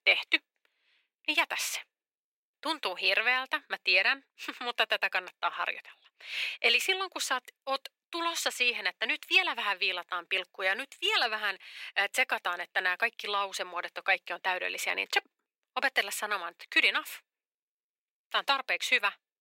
tehty, niin jätä se. Tuntuu hirveältä, mä tiedän, mutta tätä kannattaa harjoitella. Eli silloin kun sä oot tulossa siihen, että nyt vielä vähän viilataan pilkkuja, nyt vielä vähän tsekataan, että nämä kaikki lausemuodot kaikki on täydellisiä, niin opettele sanomaan, että good enough, tämä on tarpeeksi hyvä